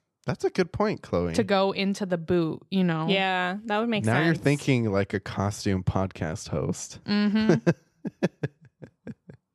that's a good point chloe to go into the boot you know yeah that would make now sense now you're thinking like a costume podcast host